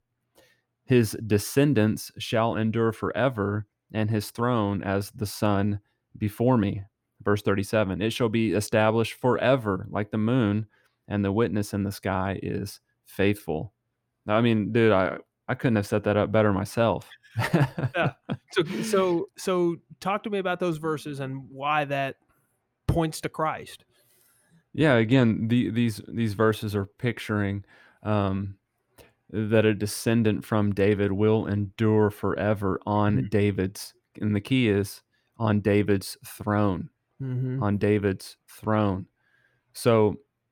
His descendants shall endure forever, and his throne as the sun before me. Verse thirty-seven. It shall be established forever like the moon, and the witness in the sky is faithful. I mean, dude, I, I couldn't have set that up better myself. yeah. So so so talk to me about those verses and why that points to christ yeah again the, these these verses are picturing um that a descendant from david will endure forever on mm-hmm. david's and the key is on david's throne mm-hmm. on david's throne so